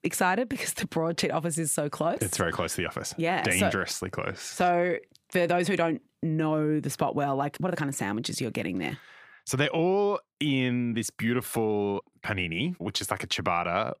excited because the Broadsheet office is so close. It's very close to the office. Yeah, dangerously so, close. So. For those who don't know the spot well, like what are the kind of sandwiches you're getting there? So they're all in this beautiful panini, which is like a ciabatta